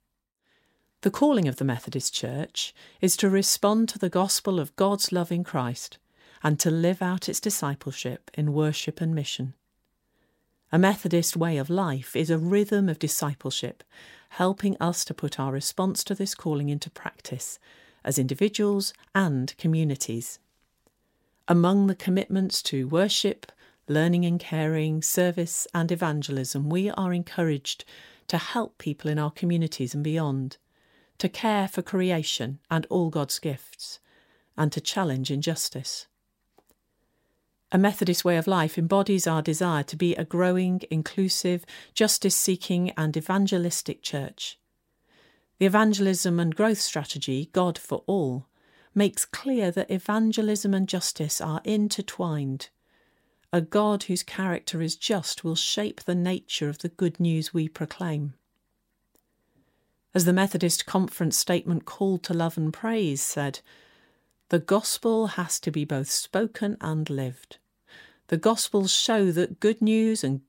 The calling of the Methodist Church is to respond to the gospel of God's love in Christ and to live out its discipleship in worship and mission. A Methodist way of life is a rhythm of discipleship, helping us to put our response to this calling into practice as individuals and communities. Among the commitments to worship, learning and caring, service and evangelism, we are encouraged to help people in our communities and beyond. To care for creation and all God's gifts, and to challenge injustice. A Methodist way of life embodies our desire to be a growing, inclusive, justice seeking, and evangelistic church. The evangelism and growth strategy, God for All, makes clear that evangelism and justice are intertwined. A God whose character is just will shape the nature of the good news we proclaim. As the Methodist conference statement called to love and praise said, the gospel has to be both spoken and lived. The gospels show that good news and